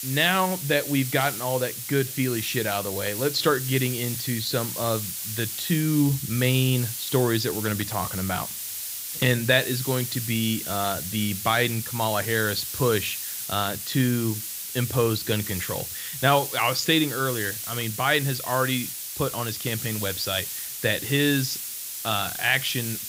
now that we've gotten all that good feely shit out of the way, let's start getting into some of the two main stories that we're going to be talking about. And that is going to be uh, the Biden Kamala Harris push uh, to impose gun control. Now, I was stating earlier, I mean, Biden has already put on his campaign website that his. Uh, action